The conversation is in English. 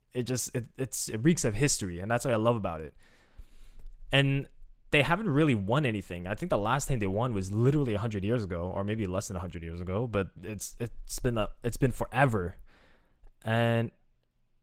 it just, it, it's, it, reeks of history. And that's what I love about it. And they haven't really won anything. I think the last time they won was literally 100 years ago, or maybe less than 100 years ago, but it's, it's been, a, it's been forever. And,